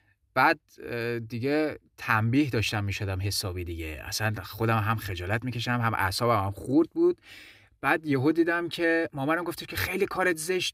بعد دیگه تنبیه داشتم میشدم حسابی دیگه اصلا خودم هم خجالت میکشم هم اعصابم هم خورد بود بعد یهو دیدم که مامانم گفته که خیلی کارت زشت